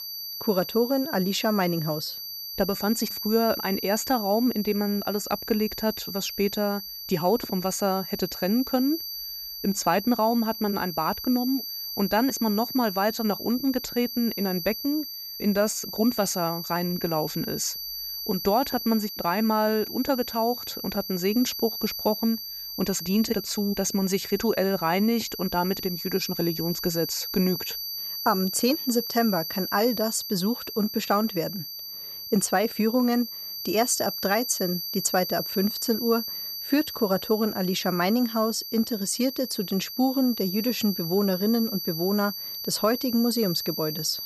Kuratorin Alicia Meininghaus. Da befand sich früher ein erster Raum, in dem man alles abgelegt hat, was später die Haut vom Wasser hätte trennen können. Im zweiten Raum hat man ein Bad genommen und dann ist man nochmal weiter nach unten getreten in ein Becken, in das Grundwasser reingelaufen ist. Und dort hat man sich dreimal untergetaucht und hat einen Segensspruch gesprochen. Und das diente dazu, dass man sich rituell reinigt und damit dem jüdischen Religionsgesetz genügt. Am 10. September kann all das besucht und bestaunt werden. In zwei Führungen, die erste ab 13, die zweite ab 15 Uhr, führt Kuratorin Alicia Meininghaus Interessierte zu den Spuren der jüdischen Bewohnerinnen und Bewohner des heutigen Museumsgebäudes.